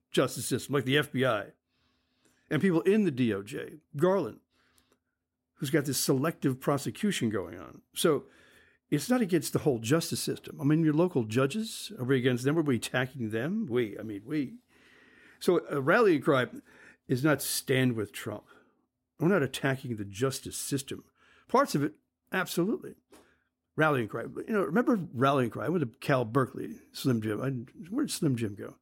justice system, like the FBI and people in the DOJ. Garland, who's got this selective prosecution going on. So it's not against the whole justice system. I mean, your local judges, are we against them? Are we attacking them? We, I mean, we... So, a rallying cry is not stand with Trump. We're not attacking the justice system. Parts of it, absolutely. Rallying cry. You know, remember rallying cry? I went to Cal Berkeley, Slim Jim. Where did Slim Jim go?